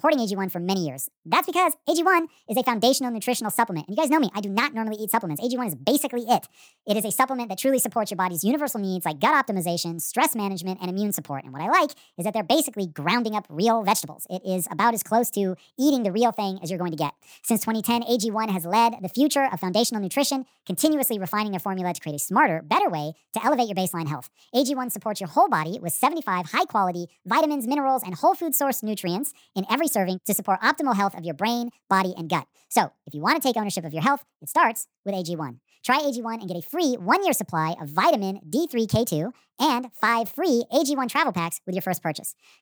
AG1 for many years. That's because AG1 is a foundational nutritional supplement. And you guys know me, I do not normally eat supplements. AG1 is basically it. It is a supplement that truly supports your body's universal needs like gut optimization, stress management, and immune support. And what I like is that they're basically grounding up real vegetables. It is about as close to eating the real thing as you're going to get. Since 2010, AG1 has led the future of foundational nutrition. Continuously refining their formula to create a smarter, better way to elevate your baseline health. AG1 supports your whole body with 75 high quality vitamins, minerals, and whole food source nutrients in every serving to support optimal health of your brain, body, and gut. So if you want to take ownership of your health, it starts with AG1. Try AG1 and get a free one year supply of vitamin D3K2 and five free AG1 travel packs with your first purchase.